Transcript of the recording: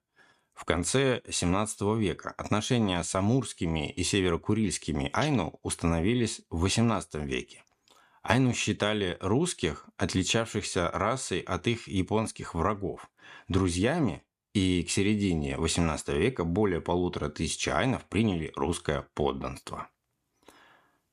в конце 17 века отношения с амурскими и северокурильскими айну установились в 18 веке. Айну считали русских, отличавшихся расой от их японских врагов. Друзьями и к середине 18 века более полутора тысяч айнов приняли русское подданство.